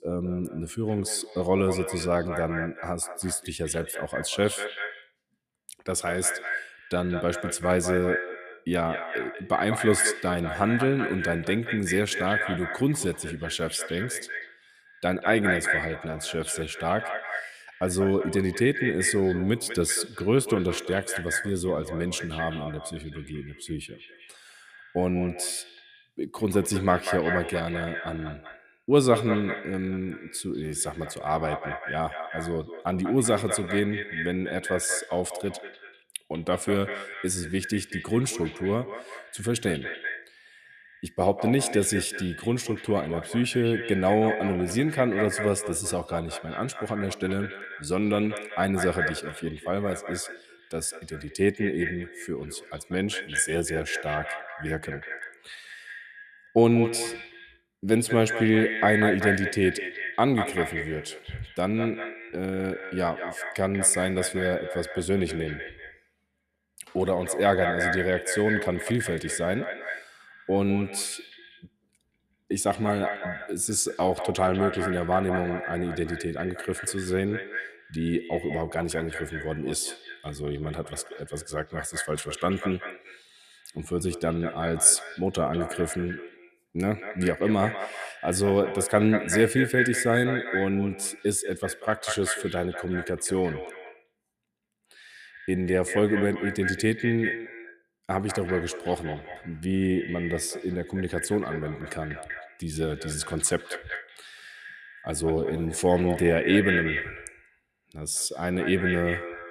eine Führungsrolle sozusagen, dann hast, siehst du dich ja selbst auch als Chef. Das heißt dann beispielsweise ja beeinflusst dein handeln und dein denken sehr stark wie du grundsätzlich über chefs denkst dein eigenes verhalten als chef sehr stark also identitäten ist so mit das größte und das stärkste was wir so als menschen haben in der psychologie in der psyche und grundsätzlich mag ich ja auch immer gerne an ursachen ähm, zu ich sag mal zu arbeiten ja also an die ursache zu gehen wenn etwas auftritt und dafür ist es wichtig, die Grundstruktur zu verstehen. Ich behaupte nicht, dass ich die Grundstruktur einer Psyche genau analysieren kann oder sowas. Das ist auch gar nicht mein Anspruch an der Stelle. Sondern eine Sache, die ich auf jeden Fall weiß, ist, dass Identitäten eben für uns als Mensch sehr, sehr stark wirken. Und wenn zum Beispiel eine Identität angegriffen wird, dann äh, ja, kann es sein, dass wir etwas persönlich nehmen. Oder uns ärgern. Also die Reaktion kann vielfältig sein. Und ich sage mal, es ist auch total möglich in der Wahrnehmung eine Identität angegriffen zu sehen, die auch überhaupt gar nicht angegriffen worden ist. Also jemand hat was, etwas gesagt, machst du hast es falsch verstanden und fühlt sich dann als Mutter angegriffen, ne? wie auch immer. Also das kann sehr vielfältig sein und ist etwas Praktisches für deine Kommunikation. In der Folge über Identitäten habe ich darüber gesprochen, wie man das in der Kommunikation anwenden kann, diese, dieses Konzept. Also in Form der Ebenen, das eine Ebene